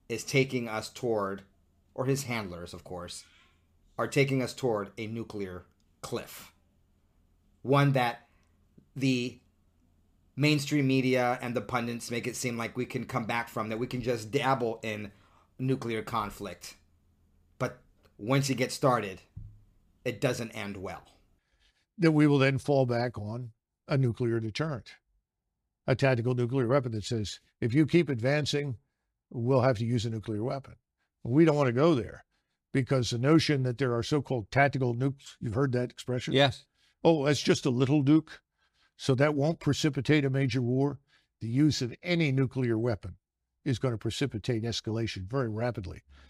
is taking us toward, or his handlers, of course, are taking us toward a nuclear cliff. One that the mainstream media and the pundits make it seem like we can come back from, that we can just dabble in nuclear conflict. But once it gets started, it doesn't end well. That we will then fall back on a nuclear deterrent. A tactical nuclear weapon that says, if you keep advancing, we'll have to use a nuclear weapon. We don't want to go there because the notion that there are so called tactical nukes, you've heard that expression? Yes. Oh, that's just a little duke. So that won't precipitate a major war. The use of any nuclear weapon is going to precipitate escalation very rapidly